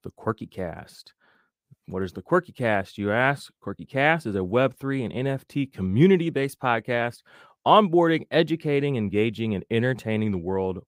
the Quirky Cast. What is the Quirky Cast? You ask. Quirky Cast is a Web3 and NFT community based podcast onboarding, educating, engaging, and entertaining the world